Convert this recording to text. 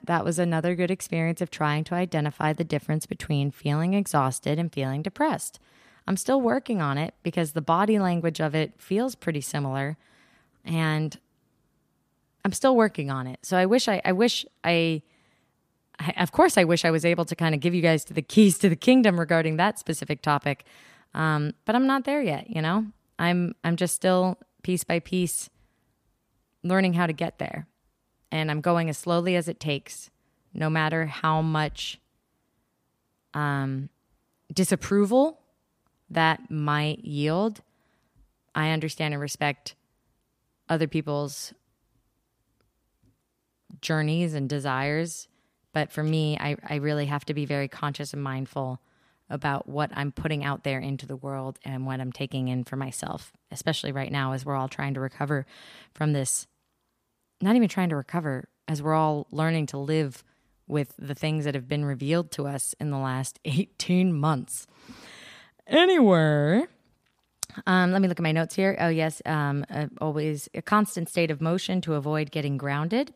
that was another good experience of trying to identify the difference between feeling exhausted and feeling depressed i'm still working on it because the body language of it feels pretty similar and i'm still working on it so i wish i, I wish I, I of course i wish i was able to kind of give you guys to the keys to the kingdom regarding that specific topic um, but i'm not there yet you know i'm i'm just still piece by piece learning how to get there and i'm going as slowly as it takes no matter how much um, disapproval that might yield. I understand and respect other people's journeys and desires. But for me, I, I really have to be very conscious and mindful about what I'm putting out there into the world and what I'm taking in for myself, especially right now as we're all trying to recover from this, not even trying to recover, as we're all learning to live with the things that have been revealed to us in the last 18 months anywhere um let me look at my notes here oh yes um uh, always a constant state of motion to avoid getting grounded